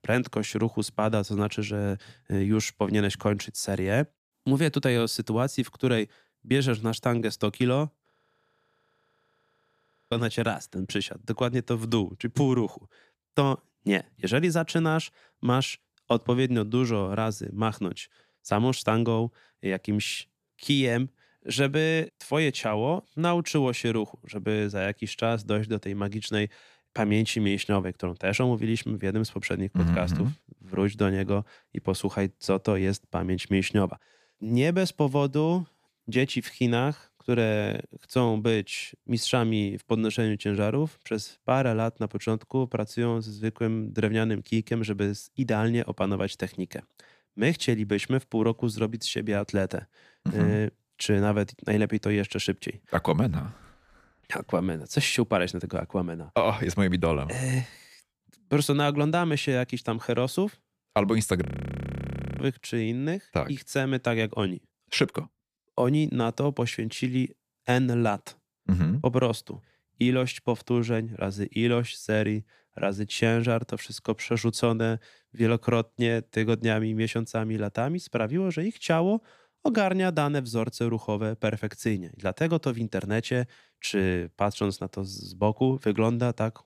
prędkość ruchu spada, to znaczy, że już powinieneś kończyć serię. Mówię tutaj o sytuacji, w której bierzesz na sztangę 100 kilo, mhm. wykonać raz ten przysiad, dokładnie to w dół, czyli pół ruchu. To nie. Jeżeli zaczynasz, masz odpowiednio dużo razy machnąć samą sztangą, jakimś kijem, żeby twoje ciało nauczyło się ruchu, żeby za jakiś czas dojść do tej magicznej pamięci mięśniowej, którą też omówiliśmy w jednym z poprzednich mhm. podcastów. Wróć do niego i posłuchaj, co to jest pamięć mięśniowa. Nie bez powodu dzieci w Chinach, które chcą być mistrzami w podnoszeniu ciężarów, przez parę lat na początku pracują ze zwykłym drewnianym kijkiem, żeby idealnie opanować technikę. My chcielibyśmy w pół roku zrobić z siebie atletę. Mhm. Czy nawet najlepiej to jeszcze szybciej Aquamena. Akwamena, coś się uparać na tego Aquamena. O, jest moją bidolem. Po prostu naoglądamy no, się jakichś tam Herosów. Albo Instagrama. Crossfitowych czy innych. Tak. I chcemy tak jak oni. Szybko. Oni na to poświęcili N lat. Mhm. Po prostu ilość powtórzeń razy ilość serii razy ciężar, to wszystko przerzucone wielokrotnie tygodniami, miesiącami, latami sprawiło, że ich ciało ogarnia dane wzorce ruchowe perfekcyjnie. I dlatego to w internecie, czy patrząc na to z boku, wygląda tak